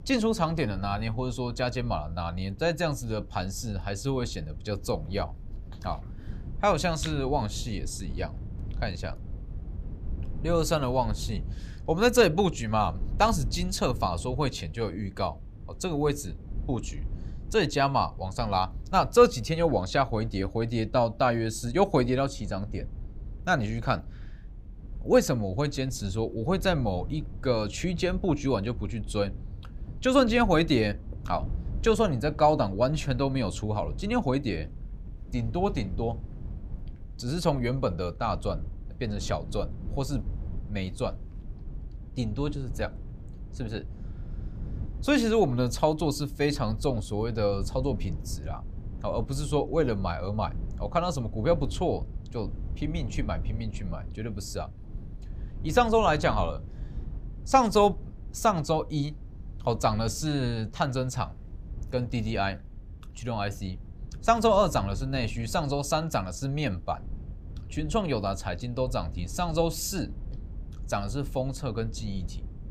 进出场点的拿捏，或者说加减码的拿捏，在这样子的盘势，还是会显得比较重要。好。还有像是旺系也是一样，看一下六二三的旺系，我们在这里布局嘛，当时金策法说会前就有预告哦，这个位置布局这里加码往上拉，那这几天又往下回跌，回跌到大约是又回跌到起涨点，那你去看为什么我会坚持说我会在某一个区间布局完就不去追，就算今天回跌好，就算你在高档完全都没有出好了，今天回跌顶多顶多。只是从原本的大赚变成小赚，或是没赚，顶多就是这样，是不是？所以其实我们的操作是非常重所谓的操作品质啦，而不是说为了买而买。我看到什么股票不错，就拼命去买，拼命去买，绝对不是啊。以上周来讲好了，上周上周一好涨的是探针厂跟 DDI 驱动 IC，上周二涨的是内需，上周三涨的是面板。群创、有达、财经都涨停。上周四涨的是封测跟记忆体